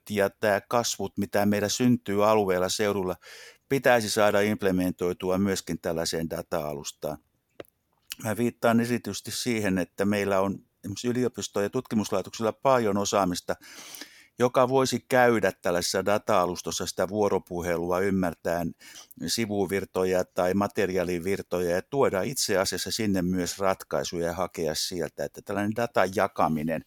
ja tämä kasvut, mitä meidän syntyy alueella seudulla. Pitäisi saada implementoitua myöskin tällaiseen data-alustaan. Mä viittaan esitysti siihen, että meillä on yliopisto- ja tutkimuslaitoksilla paljon osaamista, joka voisi käydä tällaisessa data-alustossa sitä vuoropuhelua, ymmärtää sivuvirtoja tai materiaalivirtoja ja tuoda itse asiassa sinne myös ratkaisuja ja hakea sieltä, että tällainen datajakaminen